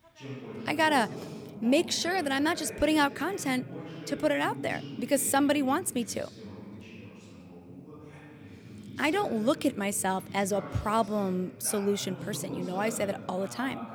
I got to make sure that I'm not just putting out content to put it out there because somebody wants me to. I don't look at myself as a problem solution person. You know, I say that all the time.